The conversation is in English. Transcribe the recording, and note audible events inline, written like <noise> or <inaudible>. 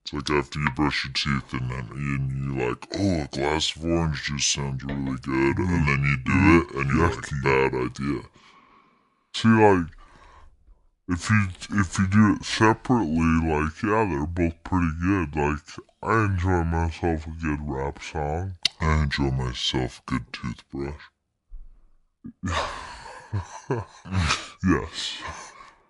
like after you brush your teeth and and you like, oh a glass of orange juice sounds really good, it and it, then you do it, it and you have a like, bad idea. See like if you if you do it separately, like yeah, they're both pretty good. Like I enjoy myself a good rap song. I enjoy myself a good toothbrush. <laughs> yes.